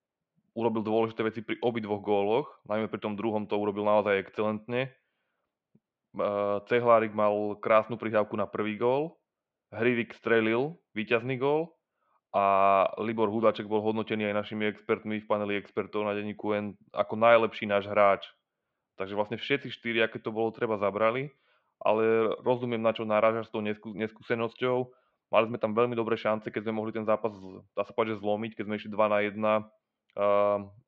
urobil dôležité veci pri obi dvoch góloch. Najmä pri tom druhom to urobil naozaj excelentne. Cehlárik mal krásnu prihávku na prvý gól. Hrivik strelil, výťazný gól. A Libor Hudaček bol hodnotený aj našimi expertmi v paneli expertov na denníku N ako najlepší náš hráč. Takže vlastne všetci štyri, aké to bolo, treba zabrali. Ale rozumiem, na čo náražaš s tou neskúsenosťou. Mali sme tam veľmi dobré šance, keď sme mohli ten zápas dá sa povedať, zlomiť, keď sme išli 2 na 1. A